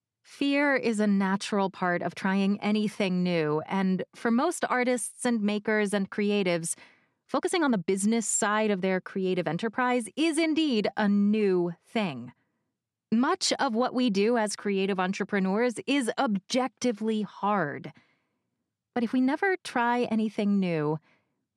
Fear is a natural part of trying anything new, and for most artists and makers and creatives, focusing on the business side of their creative enterprise is indeed a new thing. Much of what we do as creative entrepreneurs is objectively hard. But if we never try anything new,